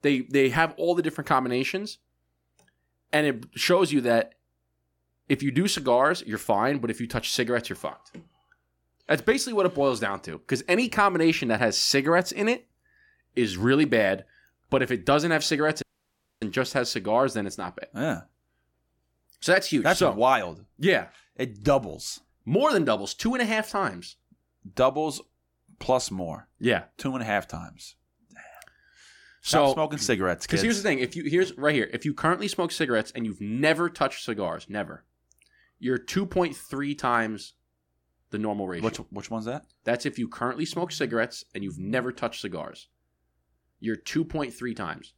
They they have all the different combinations, and it shows you that if you do cigars, you're fine. But if you touch cigarettes, you're fucked that's basically what it boils down to because any combination that has cigarettes in it is really bad but if it doesn't have cigarettes and just has cigars then it's not bad yeah so that's huge that's so, wild yeah it doubles more than doubles two and a half times doubles plus more yeah two and a half times so Stop smoking cigarettes because here's the thing if you here's right here if you currently smoke cigarettes and you've never touched cigars never you're 2.3 times the normal ratio. Which, which one's that? that's if you currently smoke cigarettes and you've never touched cigars. you're 2.3 times.